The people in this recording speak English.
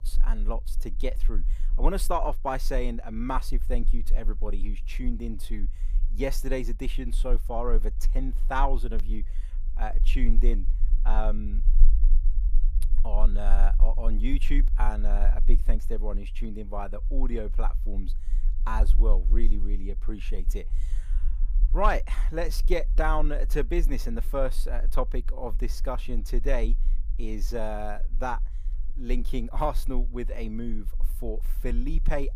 and lots to get through. I want to start off by saying a massive thank you to everybody who's tuned into yesterday's edition so far over 10,000 of you uh, tuned in um on uh on YouTube and uh, a big thanks to everyone who's tuned in via the audio platforms as well really really appreciate it right let's get down to business and the first uh, topic of discussion today is uh that linking arsenal with a move for felipe